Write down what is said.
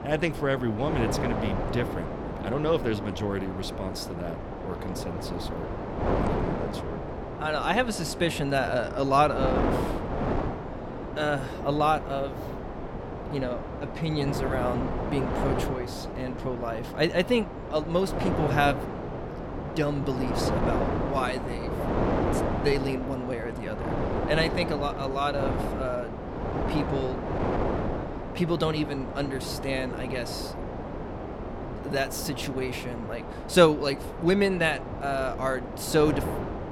and i think for every woman it's going to be different i don't know if there's a majority response to that or consensus or anything of that sort i know i have a suspicion that a, a lot of uh a lot of you know opinions around being pro-choice and pro-life i i think most people have dumb beliefs about why they've they lean one way or the other and i think a lot a lot of uh people people don't even understand i guess that situation like so like women that uh are so def-